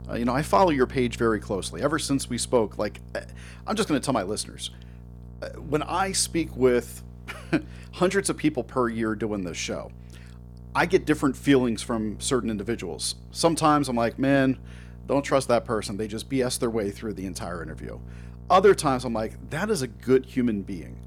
Uh, you know, I follow your page very closely. Ever since we spoke, like I'm just going to tell my listeners: uh, when I speak with hundreds of people per year doing this show. I get different feelings from certain individuals. Sometimes I'm like, "Man, don't trust that person. They just BS their way through the entire interview." Other times I'm like, "That is a good human being,